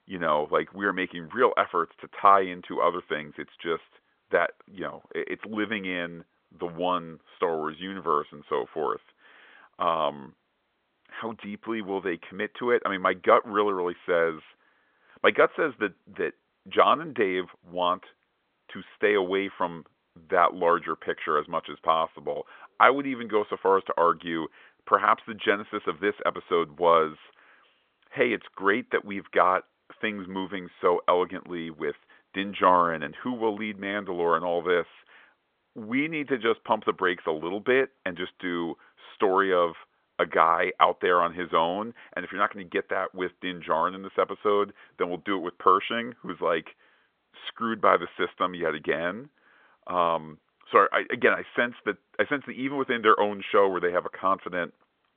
you know like we're making real efforts to tie into other things it's just that you know it's living in the one star wars universe and so forth um, how deeply will they commit to it i mean my gut really really says my gut says that that John and Dave want to stay away from that larger picture as much as possible. I would even go so far as to argue perhaps the genesis of this episode was hey, it's great that we've got things moving so elegantly with Din Djarin and who will lead Mandalore and all this. We need to just pump the brakes a little bit and just do story of a guy out there on his own, and if you're not going to get that with Din Jarn in this episode, then we'll do it with Pershing, who's like screwed by the system yet again. Um, so I, again, I sense that I sense that even within their own show, where they have a confident